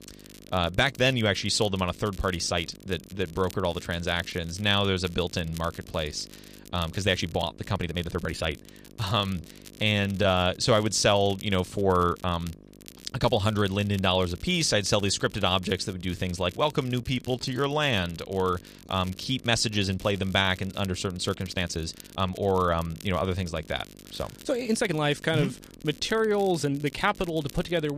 uh, Back then, you actually sold them on a third-party site that that brokered all the transactions. Now there's a built-in marketplace um, because they actually bought the company that made the third-party site, Um, and uh, so I would sell, you know, for a couple hundred linden dollars a piece i'd sell these scripted objects that would do things like welcome new people to your land or um, keep messages and play them back in, under certain circumstances um, or um, you know other things like that so so in second life kind mm-hmm. of materials and the capital to put together a